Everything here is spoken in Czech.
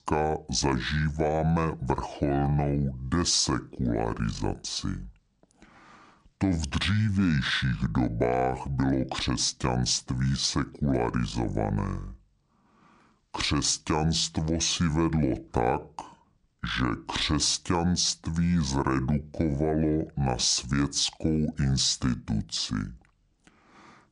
zažíváme vrcholnou desekularizaci. To v dřívějších dobách bylo křesťanství sekularizované křesťanstvo si vedlo tak, že křesťanství zredukovalo na světskou instituci.